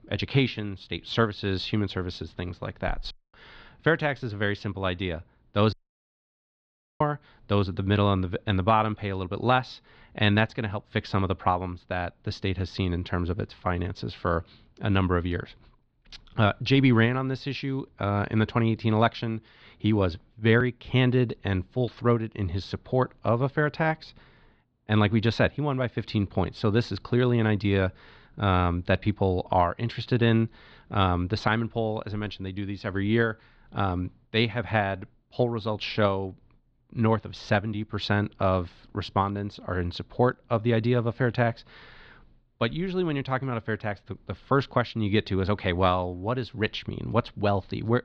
education, state services, human services, things like that. So, fair tax is a very simple idea. Those more, those at the middle and the, and the bottom pay a little bit less, and that's going to help fix some of the problems that the state has seen in terms of its finances for a number of years. Uh, JB ran on this issue uh, in the 2018 election. He was very candid and full throated in his support of a fair tax. And like we just said, he won by 15 points. So, this is clearly an idea um, that people are interested in. Um, the Simon poll, as I mentioned, they do these every year. Um, they have had poll results show north of 70% of respondents are in support of the idea of a fair tax. But usually when you're talking about a fair tax, the first question you get to is, okay, well, what does rich mean? What's wealthy?